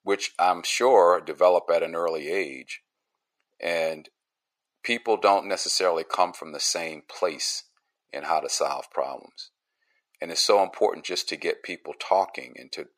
which I'm sure develop at an early age. And people don't necessarily come from the same place in how to solve problems. And it's so important just to get people talking and to